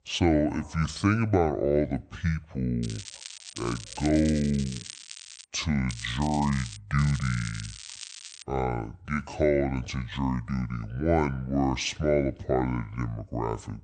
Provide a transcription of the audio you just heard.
So if you think about all the people that go to a jury duty, uh, get called into jury duty, one, we're a smaller part of the